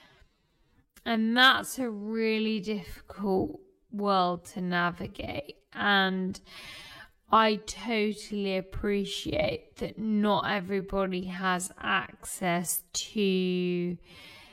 And that's a really difficult world to navigate. And I totally appreciate that not everybody has access to